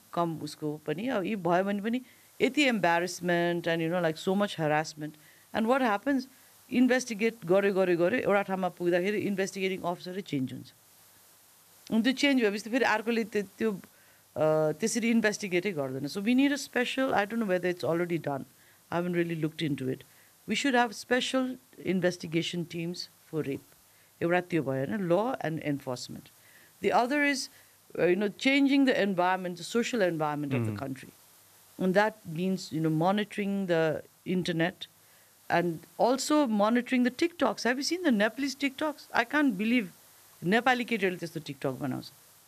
kam usko pani ab if this pani embarrassment and you know like so much harassment and what happens investigate gore gore gore euta thama investigating officer change and the changes. we bis fir le so we need a special i don't know whether it's already done i haven't really looked into it we should have special investigation teams for rape law and enforcement the other is uh, you know, changing the environment, the social environment mm-hmm. of the country. And that means, you know, monitoring the internet and also monitoring the TikToks. Have you seen the Nepalese TikToks? I can't believe Nepali Nepal TikTok. So